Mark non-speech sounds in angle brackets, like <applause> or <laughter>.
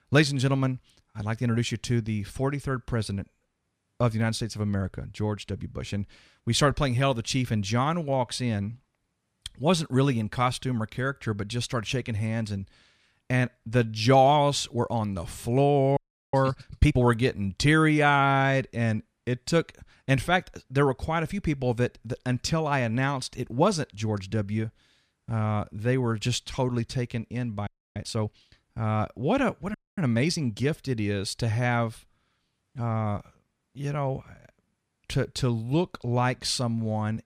ladies and gentlemen, I'd like to introduce you to the forty-third president of the United States of America, George W. Bush. And we started playing "Hail to the Chief," and John walks in wasn't really in costume or character but just started shaking hands and and the jaws were on the floor <laughs> people were getting teary-eyed and it took in fact there were quite a few people that, that until i announced it wasn't george w uh, they were just totally taken in by it so uh, what a what an amazing gift it is to have uh, you know to, to look like someone